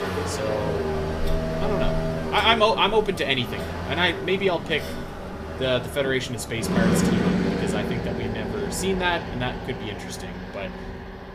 So I don't know. I, I'm, o- I'm open to anything though. And I maybe I'll pick the, the Federation of Space Pirates team up because I think that we've never seen that and that could be interesting. But